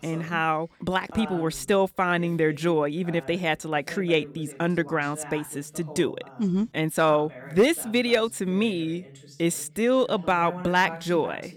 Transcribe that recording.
and how black people were still finding their joy even if they had to like create these underground spaces to do it mm-hmm. and so this video to me is still about black joy